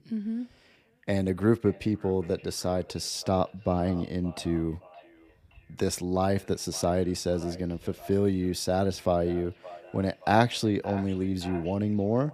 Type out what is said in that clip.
Mm-hmm. And a group of people that decide to stop buying into this life that society says is gonna fulfill you, satisfy you, when it actually only leaves you wanting more,